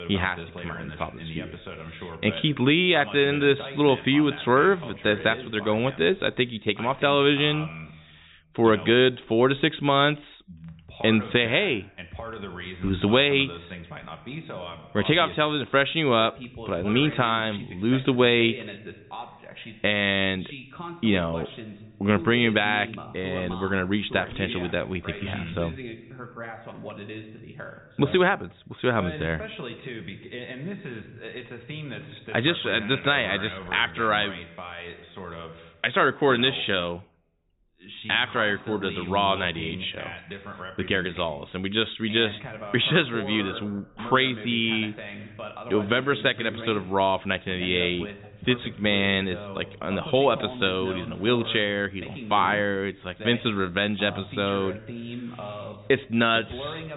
He has to come out on top of this feud. And Keith Lee, at the end of this little feud with Swerve, if that's what they're going with this, I think you take him off television for a good four to six months and say, hey, lose the weight. We're going to take off television and freshen you up, but in the meantime, lose the weight and, you know, we're gonna bring you back and we're gonna reach that potential with that we think you have so we'll see what happens we'll see what happens there i just this night i just after i i started recording this show after i recorded the raw 98 show with Gary gonzalez and we just we just we just reviewed this crazy november 2nd episode of raw from 1998 this man is like on the whole episode. He's in a wheelchair. He's on fire. It's like Vince's revenge episode. It's nuts.